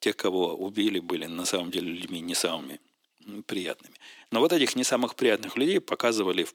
тех, кого убили, были на самом деле людьми не самыми приятными. Но вот этих не самых приятных людей показывали в